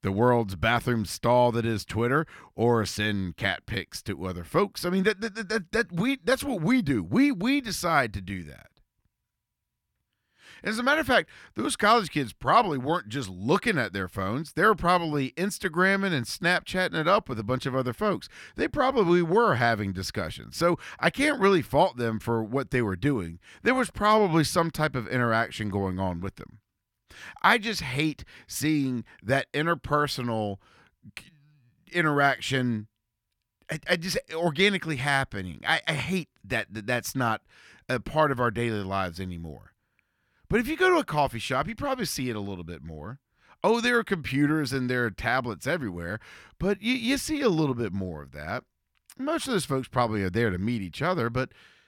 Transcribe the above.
the world's bathroom stall that is Twitter, or send cat pics to other folks. I mean, that that, that, that we that's what we do. We we decide to do that. As a matter of fact, those college kids probably weren't just looking at their phones. They were probably Instagramming and Snapchatting it up with a bunch of other folks. They probably were having discussions. So I can't really fault them for what they were doing. There was probably some type of interaction going on with them. I just hate seeing that interpersonal interaction I, I just organically happening. I, I hate that, that that's not a part of our daily lives anymore. But if you go to a coffee shop, you probably see it a little bit more. Oh, there are computers and there are tablets everywhere, but you, you see a little bit more of that. Most of those folks probably are there to meet each other, but